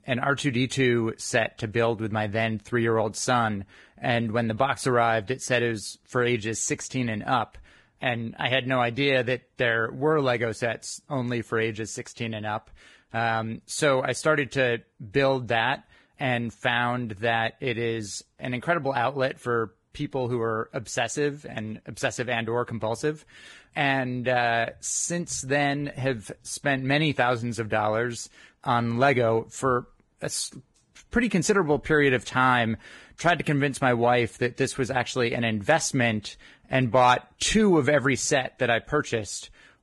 an R2D2 set to build with my then three year old son. And when the box arrived, it said it was for ages 16 and up. And I had no idea that there were Lego sets only for ages 16 and up. Um, so I started to build that and found that it is an incredible outlet for people who are obsessive and obsessive and/or compulsive. And uh, since then, have spent many thousands of dollars on Lego for a. Sl- Pretty considerable period of time, tried to convince my wife that this was actually an investment and bought two of every set that I purchased.